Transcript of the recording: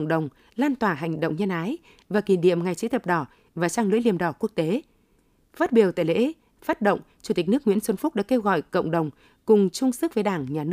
đồng, lan tỏa hành động nhân ái và kỷ niệm ngày chữ thập đỏ và trang lưỡi liềm đỏ quốc tế. Phát biểu tại lễ phát động, Chủ tịch nước Nguyễn Xuân Phúc đã kêu gọi cộng đồng cùng chung sức với Đảng, nhà